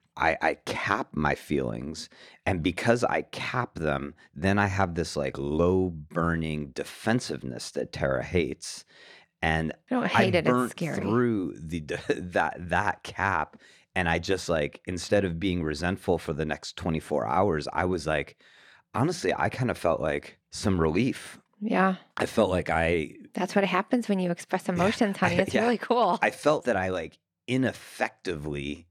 I, I cap my feelings, and because I cap them, then I have this like low burning defensiveness that Tara hates, and I, hate I it. burn through the that that cap, and I just like instead of being resentful for the next twenty four hours, I was like honestly, I kind of felt like some relief. Yeah, I felt like I. That's what happens when you express emotions, yeah. honey. It's yeah. really cool. I felt that I like ineffectively.